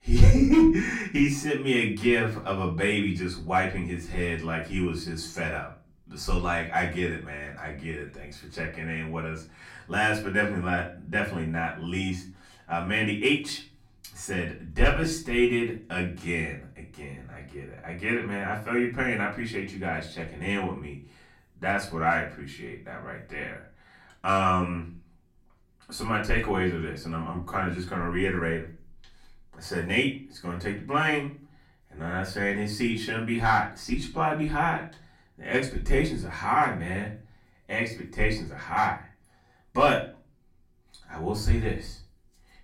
he sent me a gif of a baby just wiping his head like he was just fed up. So like I get it, man. I get it. Thanks for checking in. What is last, but definitely not definitely not least, uh, Mandy H said, devastated again, again. I get it. I get it, man. I feel your pain. I appreciate you guys checking in with me. That's what I appreciate. That right there. Um. Some my takeaways are this, and I'm, I'm kind of just going to reiterate them. I said, Nate is going to take the blame. And I'm not saying his seat shouldn't be hot. The seat supply be hot. The expectations are high, man. Expectations are high. But I will say this